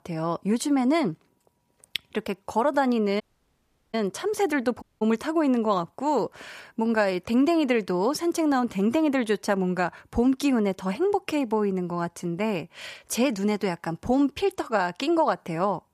요즘에는 이렇게 걸어다니는 참새들도 봄을 타고 있는 것 같고 뭔가 댕댕이들도 산책 나온 댕댕이들조차 뭔가 봄 기운에 더 행복해 보이는 것 같은데 제 눈에도 약간 봄 필터가 낀것 같아요.